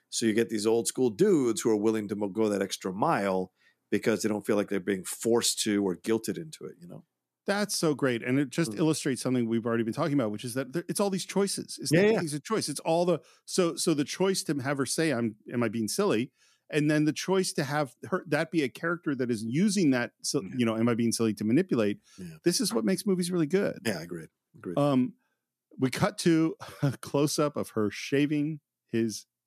so you get these old-school dudes who are willing to go that extra mile because they don't feel like they're being forced to or guilted into it you know that's so great. And it just mm-hmm. illustrates something we've already been talking about, which is that there, it's all these choices. It's yeah, not yeah. a choice. It's all the so so the choice to have her say, I'm am I being silly? And then the choice to have her that be a character that is using that So, okay. you know, am I being silly to manipulate? Yeah. This is what makes movies really good. Yeah, I agree. I agree. Um we cut to a close up of her shaving his